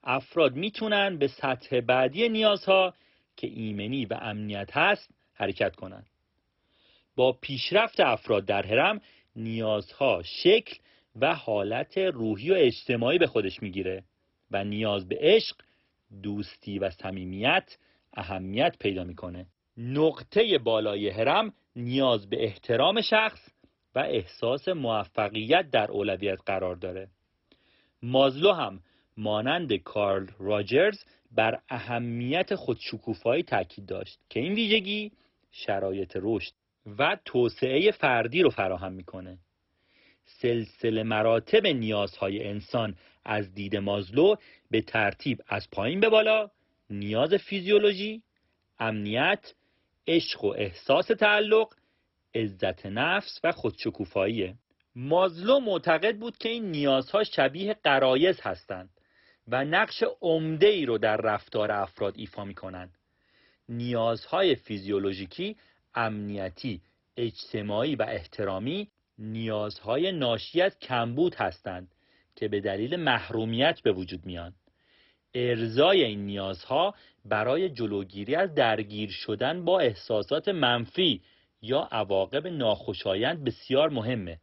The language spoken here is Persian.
افراد میتونن به سطح بعدی نیازها که ایمنی و امنیت هست حرکت کنند. با پیشرفت افراد در هرم نیازها شکل و حالت روحی و اجتماعی به خودش میگیره و نیاز به عشق دوستی و صمیمیت اهمیت پیدا میکنه نقطه بالای هرم نیاز به احترام شخص و احساس موفقیت در اولویت قرار داره. مازلو هم مانند کارل راجرز بر اهمیت خودشکوفایی تاکید داشت که این ویژگی شرایط رشد و توسعه فردی رو فراهم میکنه. سلسله مراتب نیازهای انسان از دید مازلو به ترتیب از پایین به بالا نیاز فیزیولوژی، امنیت، عشق و احساس تعلق، عزت نفس و خودشکوفایی مازلو معتقد بود که این نیازها شبیه قرایز هستند و نقش عمده ای رو در رفتار افراد ایفا می کنند نیازهای فیزیولوژیکی، امنیتی، اجتماعی و احترامی نیازهای ناشی از کمبود هستند که به دلیل محرومیت به وجود میان ارزای این نیازها برای جلوگیری از درگیر شدن با احساسات منفی یا عواقب ناخوشایند بسیار مهمه